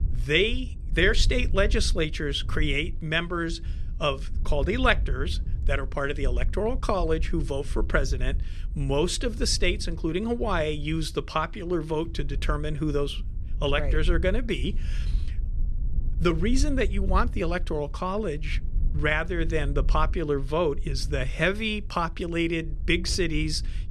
They their state legislatures create members of called electors that are part of the electoral college who vote for president. Most of the states, including Hawaii, use the popular vote to determine who those electors right. are going to be. The reason that you want the electoral college rather than the popular vote is the heavy populated big cities